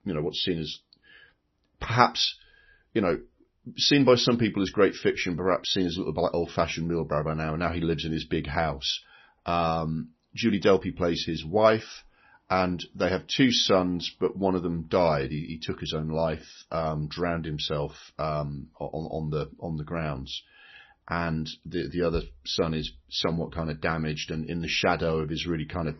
you know what's seen as perhaps you know. Seen by some people as great fiction, perhaps seen as a little bit old-fashioned mule by old fashioned now. And now he lives in his big house. Um, Julie Delpy plays his wife, and they have two sons, but one of them died. He, he took his own life, um, drowned himself um, on on the on the grounds, and the the other son is somewhat kind of damaged and in the shadow of his really kind of